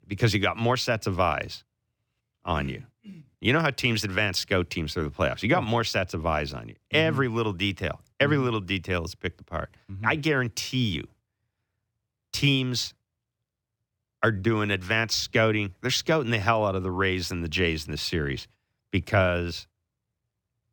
because you got more sets of eyes on you. You know how teams, advance scout teams through the playoffs. You got more sets of eyes on you. Mm-hmm. Every little detail, every mm-hmm. little detail is picked apart. Mm-hmm. I guarantee you, teams are doing advanced scouting. They're scouting the hell out of the Rays and the Jays in this series because